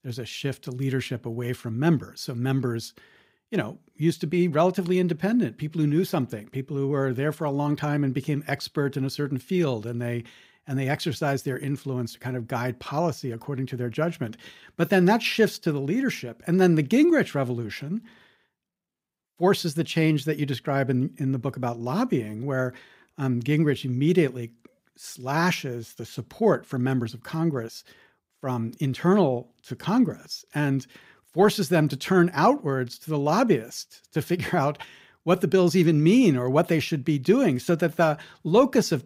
there's a shift to leadership away from members so members, you know, used to be relatively independent people who knew something, people who were there for a long time and became experts in a certain field, and they, and they exercised their influence to kind of guide policy according to their judgment. But then that shifts to the leadership, and then the Gingrich Revolution forces the change that you describe in in the book about lobbying, where um, Gingrich immediately slashes the support for members of Congress from internal to Congress, and forces them to turn outwards to the lobbyists to figure out what the bills even mean or what they should be doing so that the locus of